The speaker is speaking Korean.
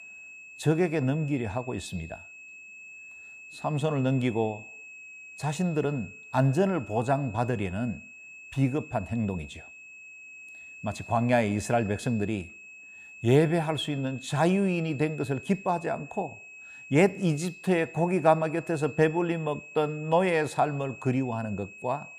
적에게 넘기려 하고 있습니다. 삼손을 넘기고 자신들은 안전을 보장받으려는 비급한 행동이지요. 마치 광야의 이스라엘 백성들이 예배할 수 있는 자유인이 된 것을 기뻐하지 않고 옛 이집트의 고기 가마 옆에서 배불리 먹던 노예의 삶을 그리워하는 것과